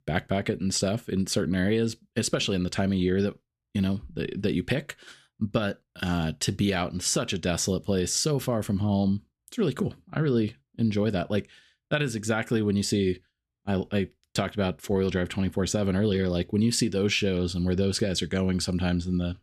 backpack it and stuff in certain areas especially in the time of year that you know that, that you pick but uh to be out in such a desolate place so far from home it's really cool i really enjoy that like that is exactly when you see i i Talked about four wheel drive twenty four seven earlier. Like when you see those shows and where those guys are going, sometimes in the